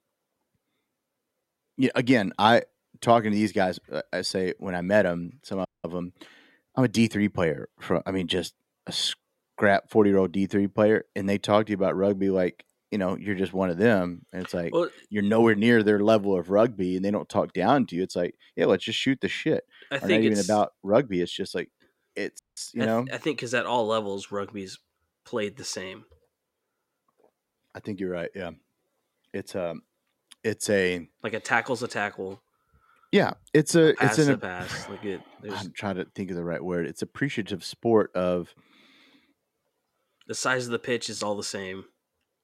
Yeah, again, I talking to these guys, I say when I met them, some of them, I am a D three player from, I mean, just a scrap forty year old D three player, and they talk to you about rugby like you know you are just one of them, and it's like well, you are nowhere near their level of rugby, and they don't talk down to you. It's like yeah, let's just shoot the shit. I think not it's, even about rugby, it's just like it's you know I, th- I think because at all levels rugby's played the same. I think you're right. Yeah, it's a, it's a like a tackle's a tackle. Yeah, it's a, a pass it's an, a pass. Like it, there's, I'm trying to think of the right word. It's appreciative sport of the size of the pitch is all the same.